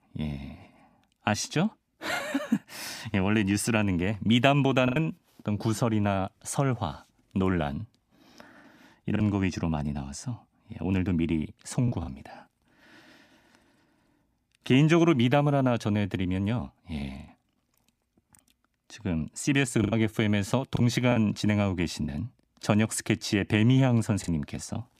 예. 아시죠? 예, 원래 뉴스라는 게 미담보다는 어떤 구설이나 설화 논란 이런 거 위주로 많이 나와서 예, 오늘도 미리 송구합니다 개인적으로 미담을 하나 전해드리면요 예, 지금 CBS 음악 FM에서 동시간 진행하고 계시는 저녁 스케치의 뱀미향 선생님께서